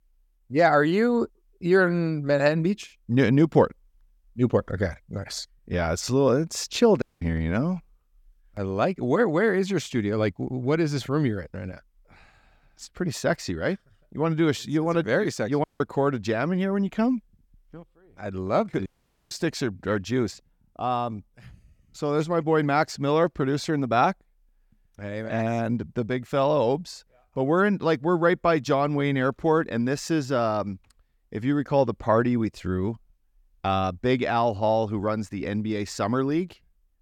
Yeah. Are you you're in Manhattan Beach? New, Newport, Newport. Okay, nice. Yeah, it's a little it's chill down here. You know, I like where. Where is your studio? Like, what is this room you're in right now? It's pretty sexy, right? You want to do a These you wanna very sexy. you want record a jam in here when you come? Feel free. I'd love to do acoustics are are juice. Um, so there's my boy Max Miller, producer in the back. Hey man. And the big fella Obes. Yeah. But we're in like we're right by John Wayne Airport, and this is um, if you recall the party we threw, uh, big Al Hall, who runs the NBA Summer League.